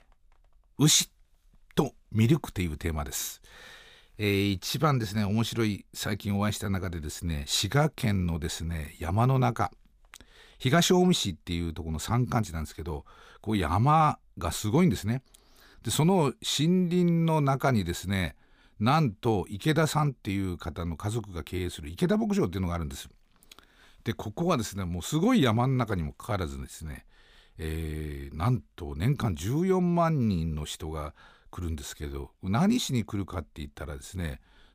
とミルクというテーマです。えー、一番ですね面白い最近お会いした中でですね滋賀県のですね山の中東大見市っていうところの山間地なんですけどこう山がすごいんですね。でその森林の中にですねなんと池田さんっていう方の家族が経営する池田牧場っていうのがあるんです。でここがですねもうすごい山の中にもかかわらずですね、えー、なんと年間14万人の人が来るんですけど何しに来るかって言ったらですね